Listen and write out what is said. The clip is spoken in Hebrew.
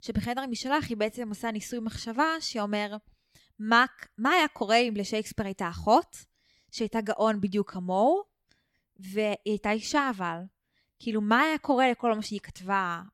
שבחדר משלח היא בעצם עושה ניסוי מחשבה, שאומר, מה, מה היה קורה אם לשייקספיר הייתה אחות, שהייתה גאון בדיוק כמוהו, והיא הייתה אישה, אבל, כאילו, מה היה קורה לכל מה שהיא כתבה,